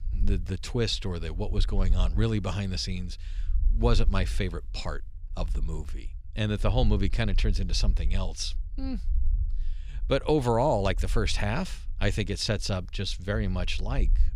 the the twist or the what was going on really behind the scenes wasn't my favorite part of the movie. And that the whole movie kind of turns into something else. Mm. But overall, like the first half, I think it sets up just very much like